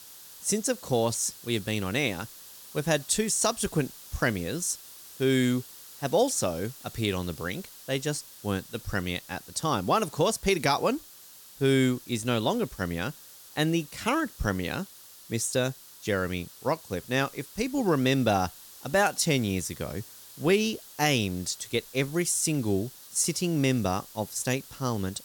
since of course we have been on air we've had two subsequent premiers who have also appeared on the brink they just weren't the premier at the time. One, of course, Peter Gutwin, who is no longer premier, and the current premier, Mr. Jeremy Rockcliffe. Now, if people remember about 10 years ago, we aimed to get every single sitting member of state parliament